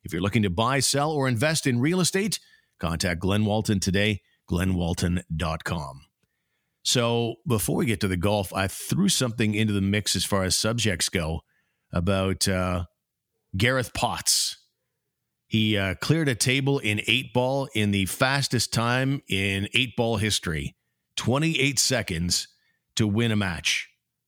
if you're looking to buy, sell, or invest in real estate, contact Glenn Walton today, glennwalton.com. So, before we get to the golf, I threw something into the mix as far as subjects go about uh, Gareth Potts. He uh, cleared a table in eight ball in the fastest time in eight ball history 28 seconds to win a match.